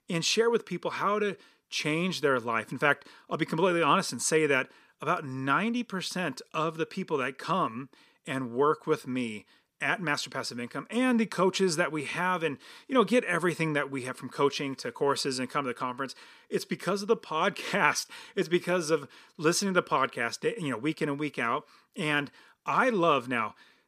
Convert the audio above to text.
and share with people how to change their life. In fact, I'll be completely honest and say that about 90% of the people that come and work with me at Master Passive Income and the coaches that we have, and you know, get everything that we have from coaching to courses and come to the conference. It's because of the podcast, it's because of listening to the podcast, you know, week in and week out. And I love now,